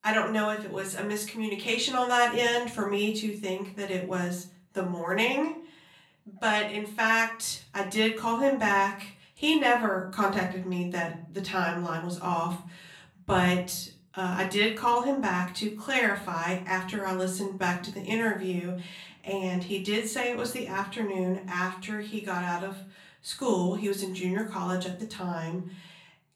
I don't know if it was a miscommunication on that end for me to think that it was the morning but in fact i did call him back he never contacted me that the timeline was off but uh, i did call him back to clarify after i listened back to the interview and he did say it was the afternoon after he got out of school he was in junior college at the time